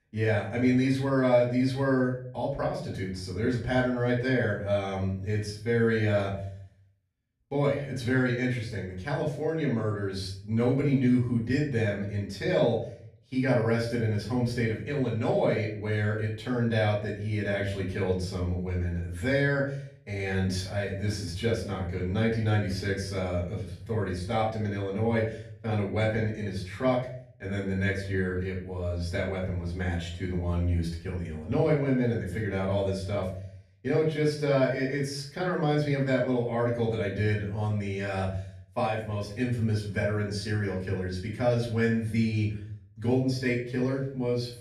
yeah I mean these were uh these were all prostitutes, so there's a pattern right there um it's very uh Boy, it's very interesting. The California murders, nobody knew who did them until he got arrested in his home state of Illinois where it turned out that he had actually killed some women there and I, this is just not good. In 1996, uh, authorities stopped him in Illinois, found a weapon in his truck, and then the next year it was that weapon was matched to the one used to kill the Illinois women and they figured out all this stuff you know it just uh, it, it's kind of reminds me of that little article that i did on the uh, five most infamous veteran serial killers because when the golden state killer was